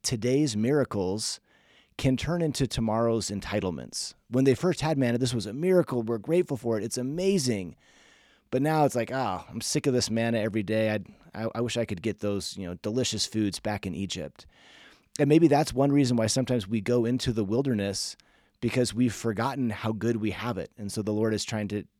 today's miracles can turn into tomorrow's entitlements. When they first had manna, this was a miracle. We're grateful for it. It's amazing. But now it's like, ah, oh, I'm sick of this manna every day. I'd, I I wish I could get those you know delicious foods back in Egypt and maybe that's one reason why sometimes we go into the wilderness because we've forgotten how good we have it and so the lord is trying to